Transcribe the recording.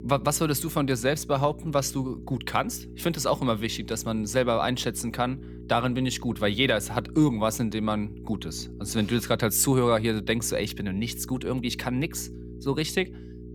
Was würdest du von dir selbst behaupten, was du gut kannst? Ich finde es auch immer wichtig, dass man selber einschätzen kann, darin bin ich gut, weil jeder hat irgendwas, in dem man gut ist. Also wenn du jetzt gerade als Zuhörer hier denkst, ey, ich bin in nichts gut irgendwie, ich kann nichts so richtig,